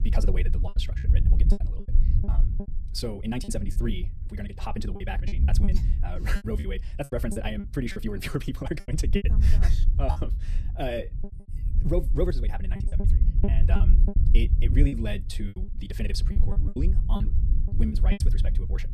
because of the way that the law is structured and written, and we'll get into that in a little bit. Um, so in 1973, if we're going to get hop into the way back machine, that's when uh, Roe v. Wade. That's a reference that I am pretty sure fewer and fewer people are going to get. Oh my gosh! Um, uh, Roe Roe versus Wade happened in 1973. And um, it it really led to the definitive Supreme Court ruling on women's rights with respect to abortion.